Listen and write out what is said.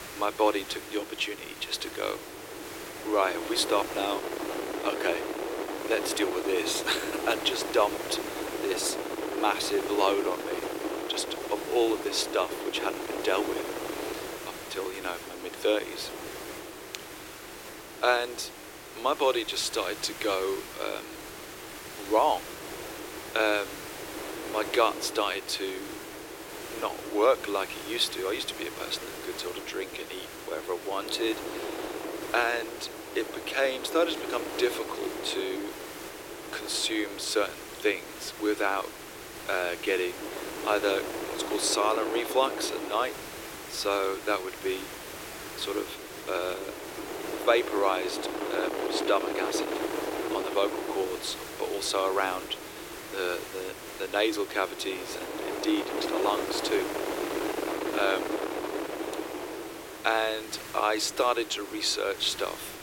my body took the opportunity just to go, right, we stopped now? Okay, let's deal with this. and just dumped this massive load on me, just of all of this stuff, which hadn't been dealt with up until, you know, my mid 30s. And my body just started to go um, wrong. Um, my gut started to not work like it used to. I used to be a person that could sort of drink and eat wherever I wanted, and it became started to become difficult to consume certain things without uh, getting either what's called silent reflux at night. So that would be sort of uh vaporized um, stomach acid on the vocal cords, but also around. The, the the nasal cavities and indeed into the lungs too um, and I started to research stuff.